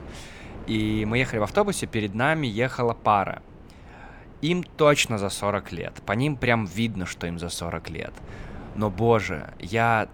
И мы ехали в автобусе. Перед нами ехала пара. Им точно за 40 лет. По ним прям видно, что им за 40 лет. Но, боже, я